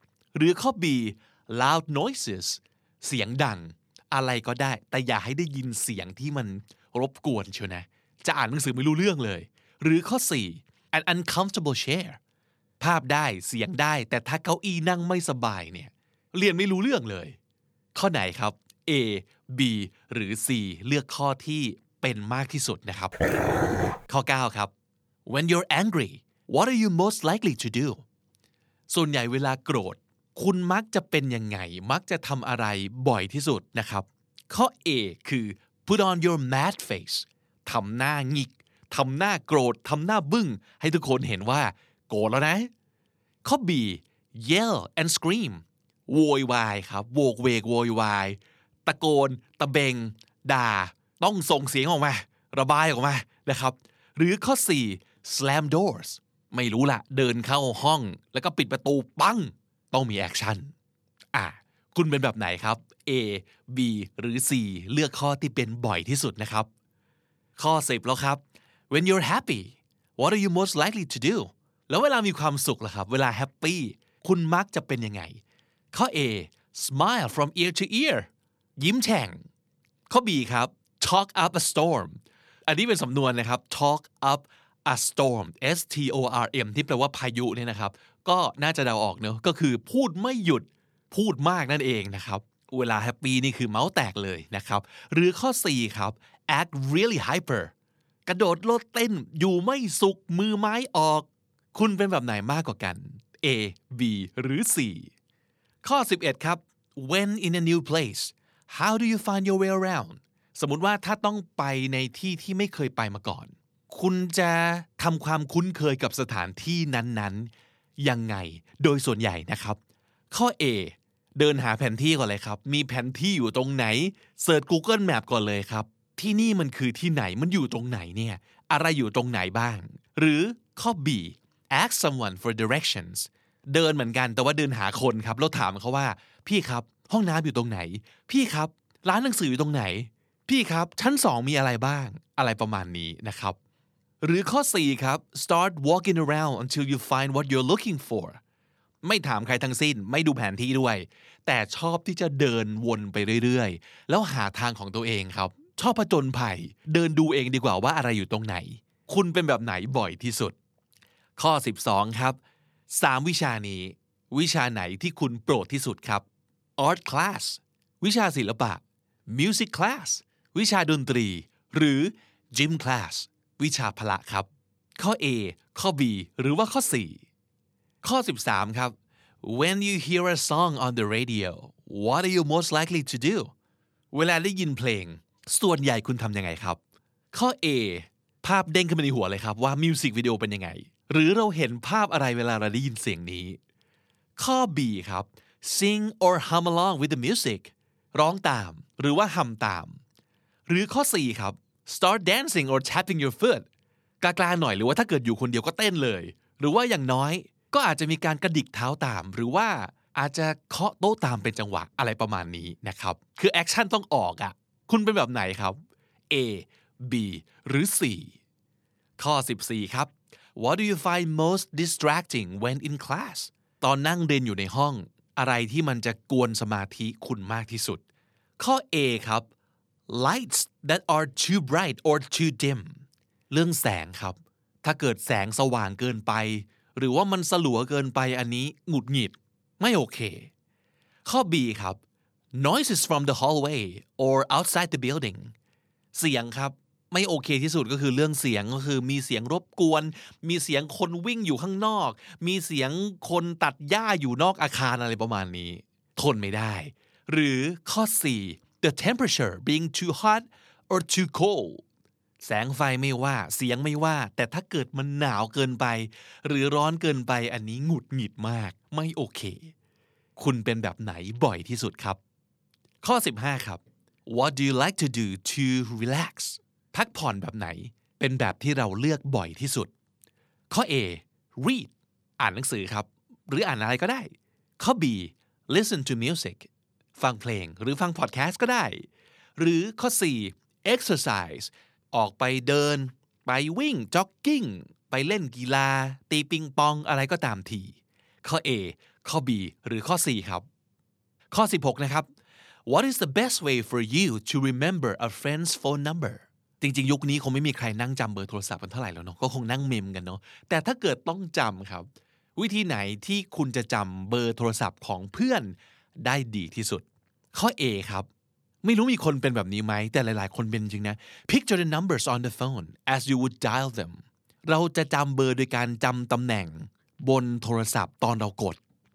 หรือข้อ B loud noises เสียงดังอะไรก็ได้แต่อย่าให้ได้ยินเสียงที่มันรบกวนเชียวนะจะอ่านหนังสือไม่รู้เรื่องเลยหรือข้อ4 an uncomfortable chair ภาพได้เสียงได้แต่ถ้าเก้าอี้นั่งไม่สบายเนี่ยเรียนไม่รู้เรื่องเลยข้อไหนครับ A B หรือ C เลือกข้อที่เป็นมากที่สุดนะครับข้อ9ครับ when you're angry what are you most likely to do ส่วนใหญ่เวลาโกรธคุณมักจะเป็นยังไงมักจะทำอะไรบ่อยที่สุดนะครับข้อ A คือ put on your mad face ทำหน้างิกทำหน้าโกรธทำหน้าบึง้งให้ทุกคนเห็นว่าโกรธแล้วนะข้อบ Yell and s r r e m โวยวายครับโวกเวกโวยวายตะโกนตะเบงดา่าต้องส่งเสียงออกมาระบายออกมานะครับหรือข้อ4 slam doors ไม่รู้ละเดินเข้าขห้องแล้วก็ปิดประตูปังต้องมีแอคชั่นคุณเป็นแบบไหนครับ A B หรือ C เลือกข้อที่เป็นบ่อยที่สุดนะครับข้อสิบแล้วครับ when you're happy what are you most likely to do แล้วเวลามีความสุขล่ะครับเวลา happy คุณมักจะเป็นยังไงข้อ a smile from ear to ear ยิ้มแฉ่งข้อ B ครับ talk up a storm อันนี้เป็นสำนวนนะครับ talk up a storm s t o r m ที่แปลว่าพายุเนี่ยนะครับก็น่าจะเดาออกเนะก็คือพูดไม่หยุดพูดมากนั่นเองนะครับเวลาแฮปปี้นี่คือเมาส์แตกเลยนะครับหรือข้อ4ครับ act really hyper กระโดดโลดเต้นอยู่ไม่สุกมือไม้ออกคุณเป็นแบบไหนามากกว่ากัน A B หรือ C ข้อ11ครับ when in a new place how do you find your way around สมมติว่าถ้าต้องไปในที่ที่ไม่เคยไปมาก่อนคุณจะทำความคุ้นเคยกับสถานที่นั้นๆยังไงโดยส่วนใหญ่นะครับข้อ A เดินหาแผนที่ก่อนเลยครับมีแผนที่อยู่ตรงไหนเสิร์ช Google Map ก่อนเลยครับที่นี่มันคือที่ไหนมันอยู่ตรงไหนเนี่ยอะไรอยู่ตรงไหนบ้างหรือข้อ B ask someone for directions เดินเหมือนกันแต่ว่าเดินหาคนครับเราถามเขาว่าพี่ครับห้องน้ำอยู่ตรงไหนพี่ครับร้านหนังสืออยู่ตรงไหนพี่ครับชั้นสองมีอะไรบ้างอะไรประมาณนี้นะครับหรือข้อ C ครับ start walking around until you find what you're looking for ไม่ถามใครทั้งสิน้นไม่ดูแผนที่ด้วยแต่ชอบที่จะเดินวนไปเรื่อยๆแล้วหาทางของตัวเองครับชอบผจญภัยเดินดูเองดีกว่าว่าอะไรอยู่ตรงไหนคุณเป็นแบบไหนบ่อยที่สุดข้อ12ครับ3วิชานี้วิชาไหนที่คุณโปรดที่สุดครับ Art class วิชาศิลปะ Music class วิชาดนตรีหรือ Gym class วิชาพละครับข้อ A ข้อ B หรือว่าข้อสข้อ 13. ครับ when you hear a song on the radio what are you most likely to do เวลาได้ยินเพลงส่วนใหญ่คุณทำยังไงครับข้อ A. ภาพเด้งขึ้นมาในหัวเลยครับว่ามิวสิกวิดีโอเป็นยังไงหรือเราเห็นภาพอะไรเวลาเราได้ยินเสียงนี้ข้อ B. ครับ sing or hum along with the music ร้องตามหรือว่าหำตามหรือข้อ 4. ครับ start dancing or tapping your foot ก,กลาๆหน่อยหรือว่าถ้าเกิดอยู่คนเดียวก็เต้นเลยหรือว่าอย่างน้อยก็อาจจะมีการกระดิกเท้าตามหรือว่าอาจจะเคาะโต๊ะตามเป็นจังหวะอะไรประมาณนี้นะครับคือแอคชั่นต้องออกอ่ะคุณเป็นแบบไหนครับ A B หรือ C ข้อ14ครับ what do you find most distracting when in class ตอนนั่งเรียนอยู่ในห้องอะไรที่มันจะกวนสมาธิคุณมากที่สุดข้อ A ครับ lights that are too bright or too dim เรื่องแสงครับถ้าเกิดแสงสว่างเกินไปหรือว่ามันสลัวเกินไปอันนี้หงุดหงิดไม่โอเคข้อ B ครับ noise s from the hallway or outside the b u i l ding เ สียงครับไม่โอเคที่สุดก็คือเรื่องเสียงก็คือมีเสียงรบกวนมีเสียงคนวิ่งอยู่ข้างนอกมีเสียงคนตัดหญ้าอยู่นอกอาคารอะไรประมาณนี้ทนไม่ได้หรือข้อ C. the temperature being too hot or too cold แสงไฟไม่ว่าเสียงไม่ว่าแต่ถ้าเกิดมันหนาวเกินไปหรือร้อนเกินไปอันนี้หงุดหงิดมากไม่โอเคคุณเป็นแบบไหนบ่อยที่สุดครับข้อ15ครับ what do you like to do to relax พักผ่อนแบบไหนเป็นแบบที่เราเลือกบ่อยที่สุดข้อ A Read อ่านหนังสือครับหรืออ่านอะไรก็ได้ข้อ B listen to music ฟังเพลงหรือฟังพอดแคสต์ก็ได้หรือข้อซ exercise ออกไปเดินไปวิ่งจ็อกกิ้งไปเล่นกีฬาตีปิงปองอะไรก็ตามทีข้อ A ข้อ B หรือข้อ C ครับข้อ16นะครับ what is the best way for you to remember a friend's phone number จริงๆยุคนี้คงไม่มีใครนั่งจำเบอร์โทรศัพท์กันเท่าไหร่แล้วเนาะก็คงนั่งเมมกันเนาะแต่ถ้าเกิดต้องจำครับวิธีไหนที่คุณจะจำเบอร์โทรศัพท์ของเพื่อนได้ดีที่สุดข้อ A ครับไม่รู้มีคนเป็นแบบนี้ไหมแต่หลายๆคนเป็นจริงนะ Pick the numbers on the phone as you would dial them เราจะจำเบอร์โดยการจำตำแหน่งบนโทรศัพท์ตอนเรากด